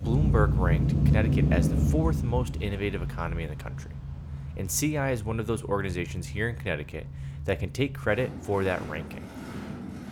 Bloomberg ranked Connecticut as the fourth most innovative economy in the country. And CI is one of those organizations here in Connecticut that can take credit for that ranking.